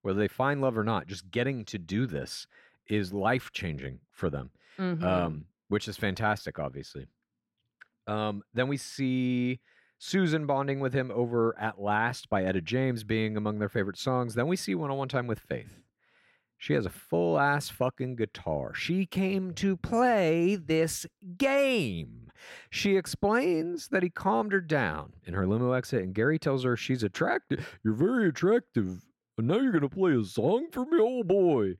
whether they find love or not, just getting to do this is life-changing for them. Mm-hmm. Um, which is fantastic, obviously. Um, then we see susan bonding with him over at last by etta james being among their favorite songs then we see one-on-one time with faith she has a full-ass fucking guitar she came to play this game she explains that he calmed her down in her limo exit and gary tells her she's attractive you're very attractive and now you're gonna play a song for me oh boy